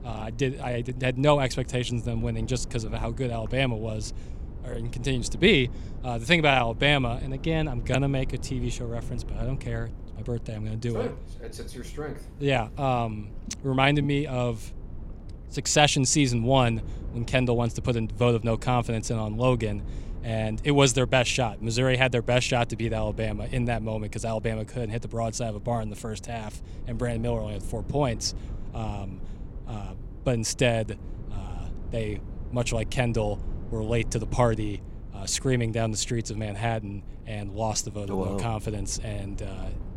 Uh, I did. I did, had no expectations of them winning just because of how good Alabama was or, and continues to be. Uh, the thing about Alabama, and again, I'm going to make a TV show reference, but I don't care. It's my birthday. I'm going to do Sorry. it. It's, it's your strength. Yeah. Um, reminded me of Succession Season 1 when Kendall wants to put a vote of no confidence in on Logan. And it was their best shot. Missouri had their best shot to beat Alabama in that moment because Alabama couldn't hit the broadside of a bar in the first half. And Brandon Miller only had four points. Um, uh, but instead, uh, they, much like Kendall, were late to the party, uh, screaming down the streets of Manhattan and lost the vote oh, well, of no confidence. And uh,